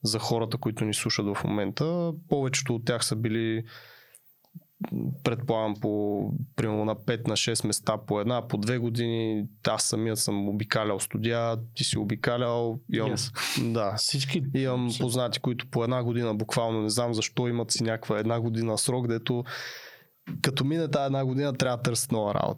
за хората, които ни слушат в момента. Повечето от тях са били... Предполагам, примерно на 5, на 6 места, по една, по две години. Аз самият съм обикалял студия, ти си обикалял. Имам, yes. Да, всички. Имам познати, които по една година, буквално не знам защо, имат си някаква една година срок, дето като мине тази една година, трябва да търсят нова